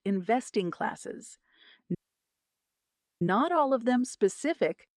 investing classes, not all of them specific